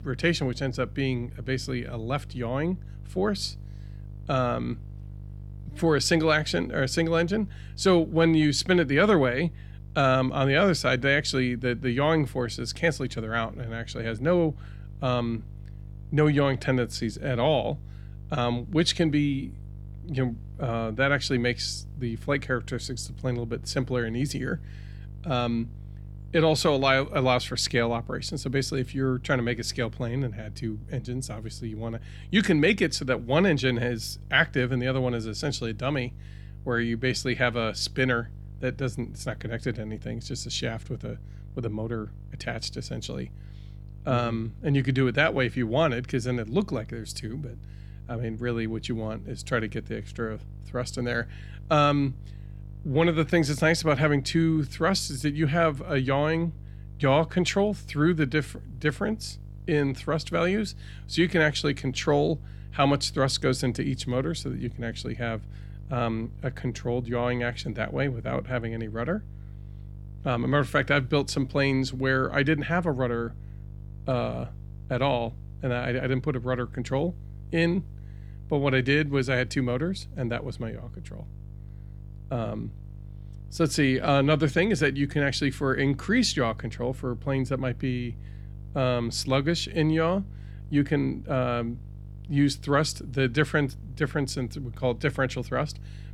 rotation which ends up being a, basically a left yawing force um, for a single action or a single engine so when you spin it the other way um, on the other side they actually the, the yawing forces cancel each other out and actually has no um, no yawing tendencies at all um, which can be you know uh, that actually makes the flight characteristics of the plane a little bit simpler and easier um it also allow- allows for scale operations so basically if you're trying to make a scale plane and had two engines obviously you want to you can make it so that one engine is active and the other one is essentially a dummy where you basically have a spinner that doesn't it's not connected to anything it's just a shaft with a with a motor attached essentially mm-hmm. um and you could do it that way if you wanted because then it looked like there's two but i mean really what you want is try to get the extra thrust in there um one of the things that's nice about having two thrusts is that you have a yawing yaw control through the diff, difference in thrust values. So you can actually control how much thrust goes into each motor so that you can actually have um, a controlled yawing action that way without having any rudder. Um, a matter of fact, I've built some planes where I didn't have a rudder uh, at all and I, I didn't put a rudder control in. But what I did was I had two motors and that was my yaw control. Um, so let's see. Uh, another thing is that you can actually, for increased yaw control, for planes that might be um, sluggish in yaw, you can um, use thrust—the difference difference, and th- we call it differential thrust.